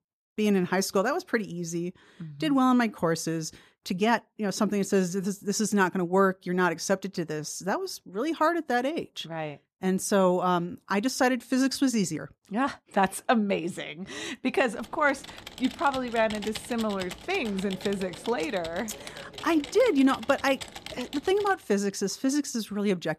being in high school, that was pretty easy. Mm-hmm. Did well in my courses to get, you know, something that says this, this is not going to work. You're not accepted to this. That was really hard at that age. Right. And so um, I decided physics was easier. Yeah, that's amazing. Because of course you probably ran into similar things in physics later. I did, you know. But I, the thing about physics is physics is really